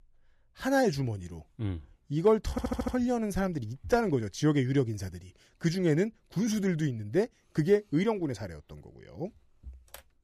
하나의 주머니로 음. 이걸 털려는 사람들이 있다는 거죠. 지역의 유력 인사들이 그 중에는 군수들도 있는데 그게 의령군의 사례였던 거고요.